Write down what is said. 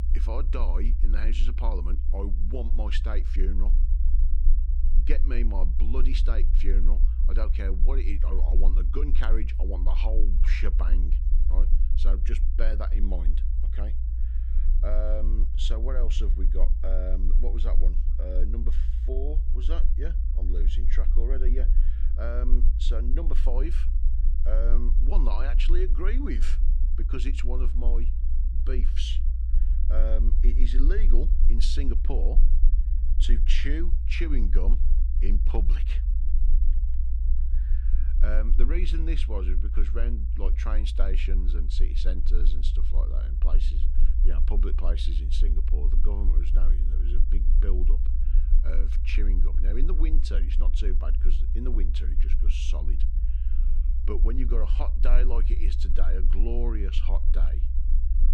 if i die in the houses of parliament i want my state funeral Get me my bloody steak funeral. I don't care what it is. I, I want the gun carriage. I want the whole shebang. Right? So just bear that in mind. Okay? Um, so, what else have we got? Um, what was that one? Uh, number four was that? Yeah. I'm losing track already. Yeah. Um, so, number five um, one that I actually agree with because it's one of my beefs. Um, it is illegal in Singapore to chew chewing gum. In public. Um, the reason this was is because around like train stations and city centres and stuff like that, and places, you know, public places in Singapore, the government was noting that there was a big build up of chewing gum. Now, in the winter, it's not too bad because in the winter it just goes solid. But when you've got a hot day like it is today, a glorious hot day,